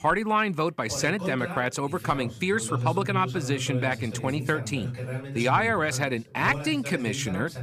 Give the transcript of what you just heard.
line vote by Senate Democrats overcoming fierce Republican opposition back in 2013. The IRS had an acting commissioner,